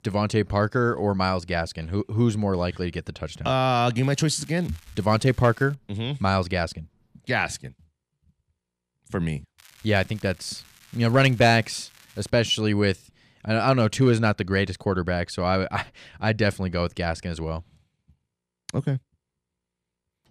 Devontae Parker or Miles Gaskin? Who who's more likely to get the touchdown? Uh, I'll give you my choices again. Devontae Parker, Miles mm-hmm. Gaskin. Gaskin. For me. Yeah, I think that's you know running backs, especially with I don't know, two is not the greatest quarterback, so I I I definitely go with Gaskin as well.